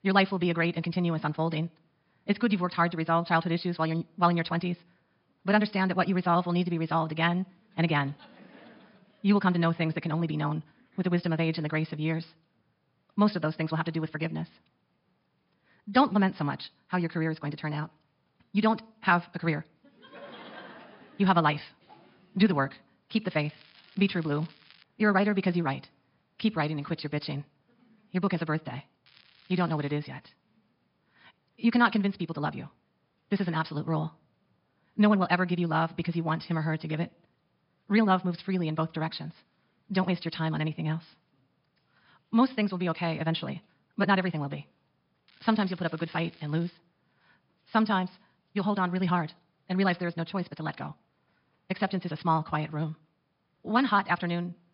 Your life will be a great and continuous unfolding. It's good you've worked hard to resolve childhood issues while, you're, while in your 20s, but understand that what you resolve will need to be resolved again and again. you will come to know things that can only be known with the wisdom of age and the grace of years. Most of those things will have to do with forgiveness. Don't lament so much how your career is going to turn out. You don't have a career. you have a life. Do the work. Keep the faith. Be true blue. You're a writer because you write. Keep writing and quit your bitching. Your book has a birthday. You don't know what it is yet. You cannot convince people to love you, this is an absolute rule. No one will ever give you love because you want him or her to give it. Real love moves freely in both directions. Don't waste your time on anything else. Most things will be okay eventually, but not everything will be. Sometimes you'll put up a good fight and lose. Sometimes you'll hold on really hard and realize there is no choice but to let go. Acceptance is a small, quiet room. One hot afternoon